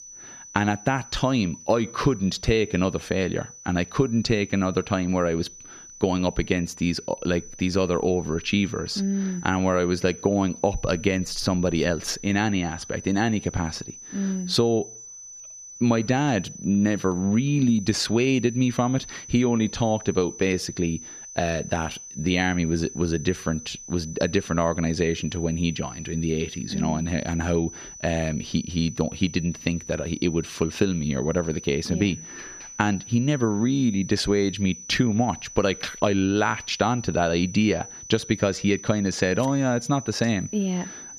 and at that time i couldn't take another failure and i couldn't take another time where i was going up against these like these other overachievers mm. and where i was like going up against somebody else in any aspect in any capacity mm. so my dad never really dissuaded me from it he only talked about basically uh, that the army was was a different was a different organization to when he joined in the eighties, you mm. know, and and how um he he, don't, he didn't think that it would fulfil me or whatever the case may yeah. be, and he never really dissuaged me too much, but I I latched onto that idea just because he had kind of said, oh yeah, it's not the same, yeah,